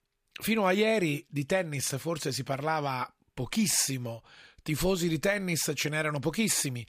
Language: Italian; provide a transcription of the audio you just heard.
fino a ieri di tennis forse si parlava pochissimo. Tifosi di tennis ce n'erano pochissimi,